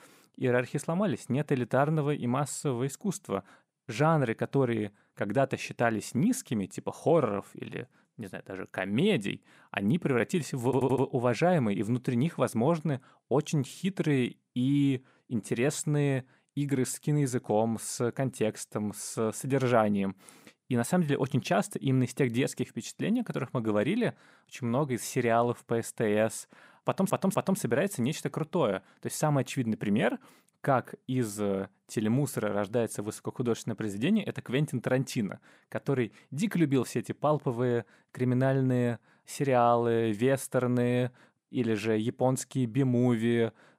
иерархии сломались. Нет элитарного и массового искусства. Жанры, которые когда-то считались низкими, типа хорроров или не знаю, даже комедий, они превратились в уважаемые, и внутри них возможны очень хитрые и интересные игры с киноязыком, с контекстом, с содержанием. И на самом деле очень часто именно из тех детских впечатлений, о которых мы говорили, очень много из сериалов по СТС, потом собирается нечто крутое. То есть самый очевидный пример как из телемусора рождается высокохудожественное произведение, это Квентин Тарантино, который дико любил все эти палповые криминальные сериалы, вестерны или же японские бимуви